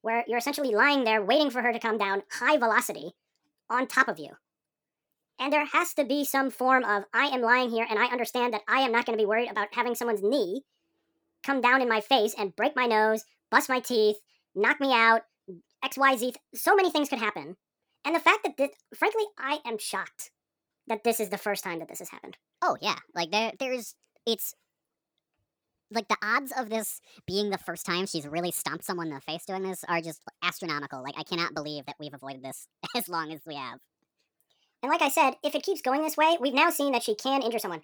where you're essentially lying there waiting for her to come down high velocity on top of you. And there has to be some form of, I am lying here and I understand that I am not going to be worried about having someone's knee come down in my face and break my nose, bust my teeth, knock me out, XYZ. So many things could happen. And the fact that, this, frankly, I am shocked that this is the first time that this has happened. Oh, yeah. Like there, there's, it's, like the odds of this being the first time she's really stomped someone in the face doing this are just astronomical. Like, I cannot believe that we've avoided this as long as we have. And, like I said, if it keeps going this way, we've now seen that she can injure someone.